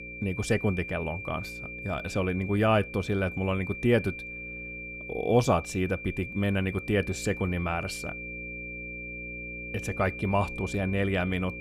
niin sekuntikellon kanssa ja se oli niin kuin jaettu silleen, että mulla oli niin kuin tietyt osat siitä piti mennä niin tietyssä sekunnimäärässä, että se kaikki mahtuu siihen neljään